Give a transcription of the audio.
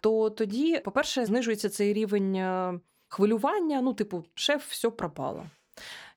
то тоді, по-перше, знижується цей рівень хвилювання, ну, типу, шеф, все пропало.